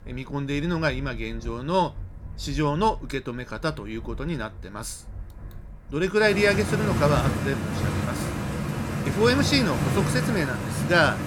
見込んでいるのが今現状の市場の受け止め方ということになってます。どれくらい利上げするのかは後で申し上げます。FOMC の補足説明なんですが